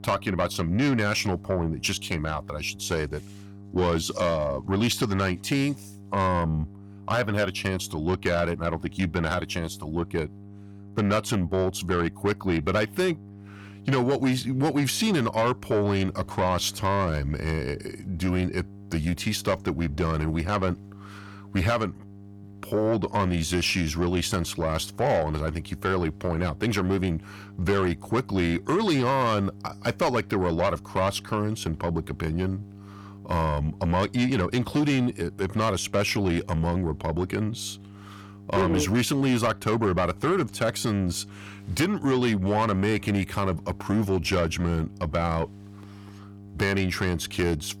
talking about some new national polling that just came out that I should say that was uh released to the 19th um I haven't had a chance to look at it and I don't think you've been had a chance to look at the nuts and bolts very quickly but I think you know what we what we've seen in our polling across time uh, doing it the UT stuff that we've done, and we haven't, we haven't pulled on these issues really since last fall. And as I think you fairly point out, things are moving very quickly. Early on, I felt like there were a lot of cross currents in public opinion um, among you know, including if not especially among Republicans. Um, mm-hmm. As recently as October, about a third of Texans didn't really want to make any kind of approval judgment about banning trans kids